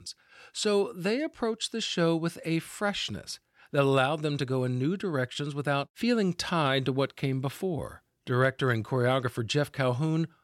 So they approached the show with a freshness that allowed them to go in new directions without feeling tied to what came before. Director and choreographer Jeff Calhoun